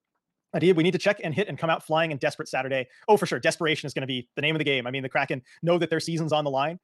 Adib, we need to check and hit and come out flying and desperate Saturday. Oh, for sure. Desperation is going to be the name of the game. I mean, the Kraken know that their season's on the line.